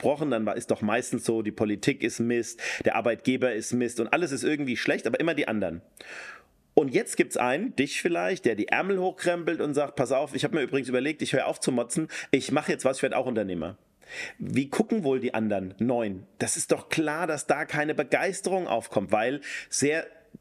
dann ist doch meistens so: Die Politik ist Mist, der Arbeitgeber ist Mist und alles ist irgendwie schlecht. Aber immer die anderen. Und jetzt gibt es einen, dich vielleicht, der die Ärmel hochkrempelt und sagt: Pass auf, ich habe mir übrigens überlegt, ich höre auf zu motzen, ich mache jetzt was, ich werde auch Unternehmer. Wie gucken wohl die anderen neun? Das ist doch klar, dass da keine Begeisterung aufkommt, weil sehr,